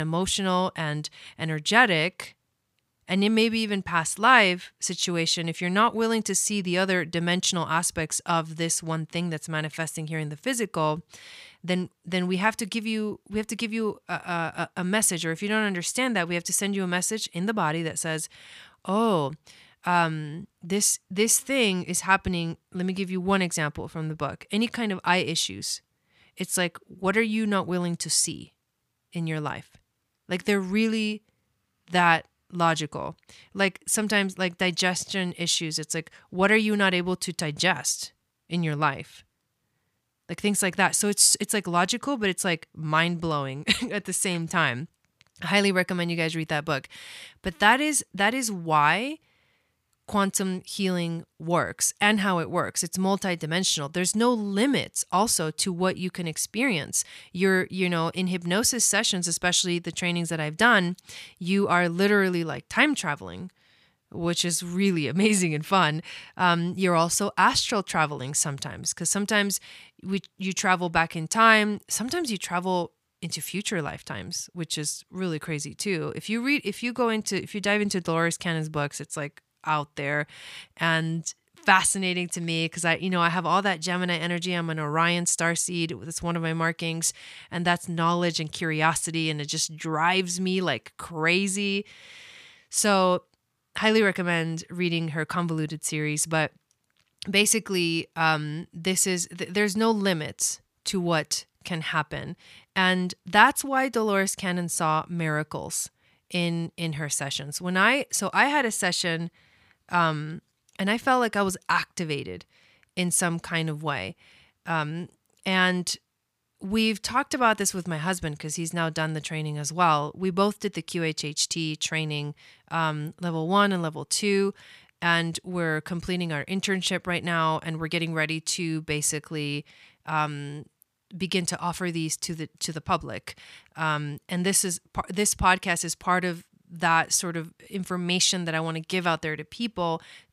emotional and energetic, and it maybe even past life situation. If you're not willing to see the other dimensional aspects of this one thing that's manifesting here in the physical, then then we have to give you we have to give you a a, a message. Or if you don't understand that, we have to send you a message in the body that says, oh. Um this this thing is happening, let me give you one example from the book. Any kind of eye issues. It's like what are you not willing to see in your life? Like they're really that logical. Like sometimes like digestion issues, it's like what are you not able to digest in your life? Like things like that. So it's it's like logical but it's like mind-blowing at the same time. I highly recommend you guys read that book. But that is that is why Quantum healing works and how it works. It's multidimensional. There's no limits also to what you can experience. You're, you know, in hypnosis sessions, especially the trainings that I've done, you are literally like time traveling, which is really amazing and fun. Um, you're also astral traveling sometimes. Cause sometimes we, you travel back in time. Sometimes you travel into future lifetimes, which is really crazy too. If you read if you go into if you dive into Dolores Cannon's books, it's like out there and fascinating to me because i you know i have all that gemini energy i'm an orion star seed that's one of my markings and that's knowledge and curiosity and it just drives me like crazy so highly recommend reading her convoluted series but basically um this is th- there's no limits to what can happen and that's why dolores cannon saw miracles in in her sessions when i so i had a session um and I felt like I was activated in some kind of way. Um and we've talked about this with my husband because he's now done the training as well. We both did the QHHT training, um, level one and level two, and we're completing our internship right now. And we're getting ready to basically, um, begin to offer these to the to the public. Um, and this is this podcast is part of that sort of information that I want to give out there to people